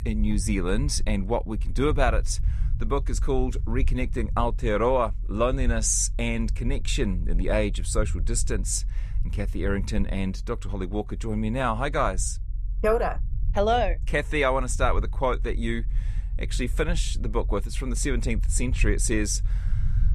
in New Zealand, and what we can do about it. The book is called "Reconnecting Aotearoa: Loneliness and Connection in the Age of Social Distance." And Kathy Errington and Dr. Holly Walker join me now. Hi, guys. Yoda, hello. Kathy, I want to start with a quote that you actually finish the book with. It's from the 17th century. It says.